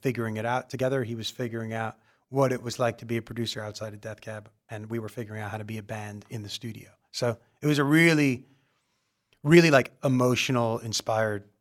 figuring it out together. He was figuring out what it was like to be a producer outside of Death Cab and we were figuring out how to be a band in the studio. So it was a really really like emotional inspired